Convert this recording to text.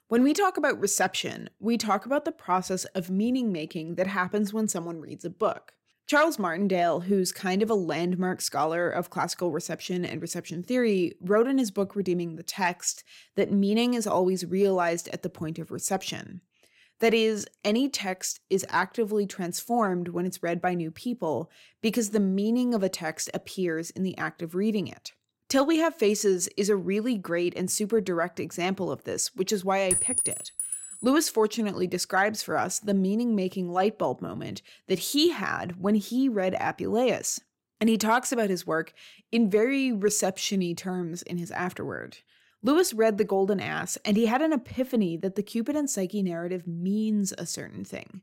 When we talk about reception, we talk about the process of meaning making that happens when someone reads a book. Charles Martindale, who's kind of a landmark scholar of classical reception and reception theory, wrote in his book Redeeming the Text that meaning is always realized at the point of reception. That is, any text is actively transformed when it's read by new people because the meaning of a text appears in the act of reading it. Till we have faces is a really great and super direct example of this, which is why I picked it. Lewis fortunately describes for us the meaning-making lightbulb moment that he had when he read Apuleius, and he talks about his work in very receptiony terms in his afterword lewis read the golden ass and he had an epiphany that the cupid and psyche narrative means a certain thing